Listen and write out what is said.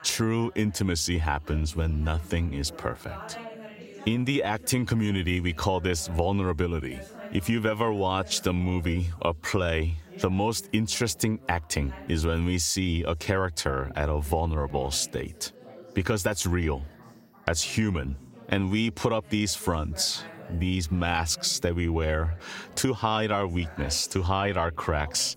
True intimacy happens when nothing is perfect. In the acting community, we call this vulnerability. If you've ever watched a movie or play, the most interesting acting is when we see a character at a vulnerable state because that's real, that's human, and we put up these fronts. These masks that we wear to hide our weakness, to hide our cracks,